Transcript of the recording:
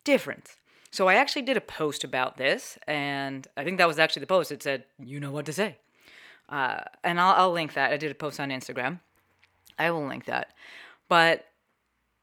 difference. So, I actually did a post about this, and I think that was actually the post. It said, You know what to say. Uh, and I'll, I'll link that. I did a post on Instagram, I will link that. But,